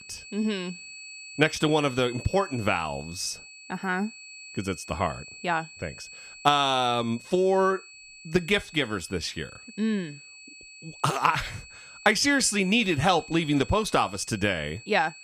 Mm-hmm. Next to one of the important valves. Uh huh. Because it's the heart. Yeah. Thanks. Um, for the gift givers this year. Mm. I, I seriously needed help leaving the post office today. Yeah.